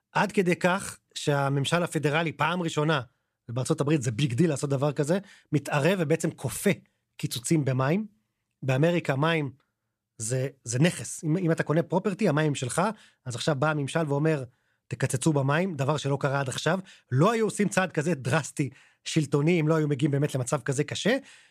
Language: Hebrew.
עד כדי כך שהממשל הפדרלי פעם ראשונה, ובארה״ב זה ביג דיל לעשות דבר כזה, מתערב ובעצם כופה קיצוצים במים. באמריקה מים. זה, זה נכס, אם, אם אתה קונה פרופרטי, המים שלך, אז עכשיו בא הממשל ואומר, תקצצו במים, דבר שלא קרה עד עכשיו. לא היו עושים צעד כזה דרסטי, שלטוני, אם לא היו מגיעים באמת למצב כזה קשה.